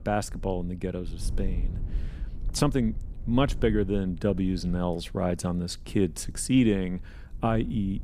basketball in the ghettos of Spain. Something much bigger than W's and L's rides on this kid succeeding i.e.,